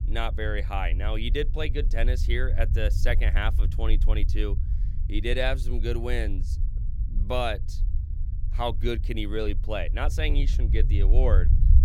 not very high now he did play good tennis here at the second half of 2022 he did have some good wins but how good can he really play not saying he shouldn't get the award